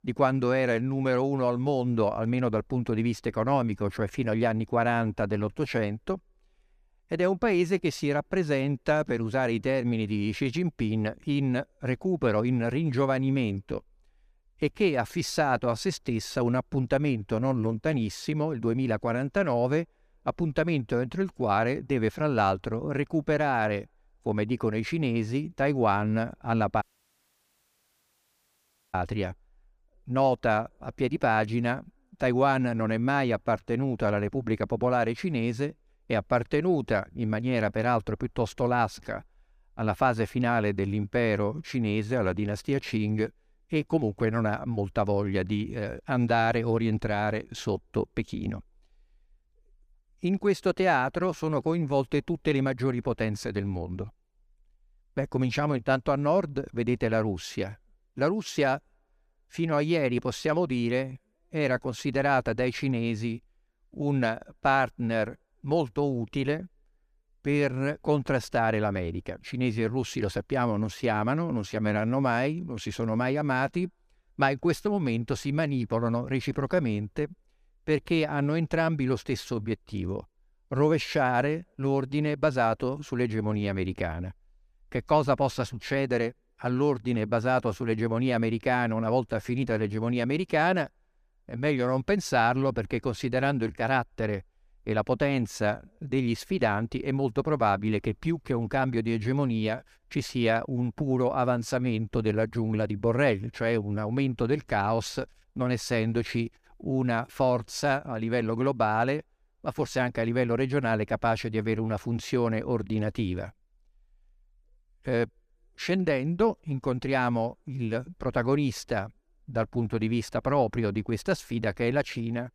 di quando era il numero uno al mondo, almeno dal punto di vista economico, cioè fino agli anni 40 dell'Ottocento, ed è un paese che si rappresenta, per usare i termini di Xi Jinping, in recupero, in ringiovanimento e che ha fissato a se stessa un appuntamento non lontanissimo, il 2049, appuntamento entro il quale deve fra l'altro recuperare, come dicono i cinesi, Taiwan alla patria. Nota a piedi pagina, Taiwan non è mai appartenuta alla Repubblica Popolare Cinese, è appartenuta, in maniera peraltro piuttosto lasca, alla fase finale dell'impero cinese, alla dinastia Qing che comunque non ha molta voglia di andare o rientrare sotto Pechino. In questo teatro sono coinvolte tutte le maggiori potenze del mondo. Beh, cominciamo intanto a nord, vedete la Russia. La Russia fino a ieri possiamo dire era considerata dai cinesi un partner molto utile per contrastare l'America. Cinesi e russi lo sappiamo non si amano, non si ameranno mai, non si sono mai amati, ma in questo momento si manipolano reciprocamente perché hanno entrambi lo stesso obiettivo, rovesciare l'ordine basato sull'egemonia americana. Che cosa possa succedere all'ordine basato sull'egemonia americana una volta finita l'egemonia americana, è meglio non pensarlo perché considerando il carattere e la potenza degli sfidanti è molto probabile che più che un cambio di egemonia ci sia un puro avanzamento della giungla di Borrell, cioè un aumento del caos, non essendoci una forza a livello globale, ma forse anche a livello regionale capace di avere una funzione ordinativa. Eh, scendendo incontriamo il protagonista dal punto di vista proprio di questa sfida che è la Cina